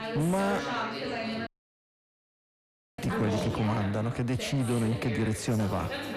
ma utenti quelli che comandano che decidono in che direzione va